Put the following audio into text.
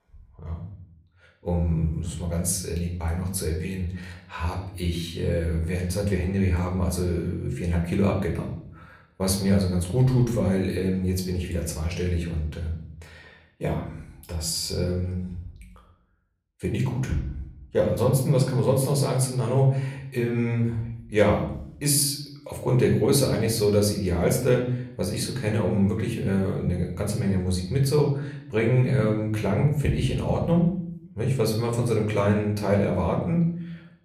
Ja. Um das mal ganz nebenbei noch zu erwähnen, habe ich äh, während, seit wir Henry haben, also viereinhalb Kilo abgenommen. Was mir also ganz gut tut, weil ähm, jetzt bin ich wieder zweistellig und äh, ja, das ähm, finde ich gut. Ja, ansonsten, was kann man sonst noch sagen zum Nano? Ähm, ja, ist aufgrund der Größe eigentlich so das Idealste, was ich so kenne, um wirklich äh, eine ganze Menge Musik mitzubringen. Ähm, Klang finde ich in Ordnung. Nicht? Was will man von so einem kleinen Teil erwarten?